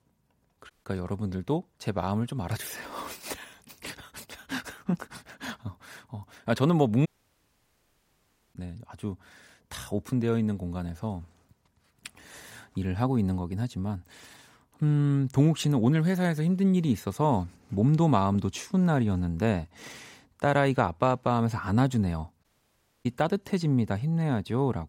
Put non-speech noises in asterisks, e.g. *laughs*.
그러니까 여러분들도 제 마음을 좀 알아주세요. *laughs* 어, 어, 저는 뭐 묵묵하게 네, 아주 다 오픈되어 있는 공간에서 일을 하고 있는 거긴 하지만, 음, 동욱 씨는 오늘 회사에서 힘든 일이 있어서 몸도 마음도 추운 날이었는데, 딸아이가 아빠 아빠 하면서 안아주네요. 깊이 따뜻해집니다. 힘내야죠.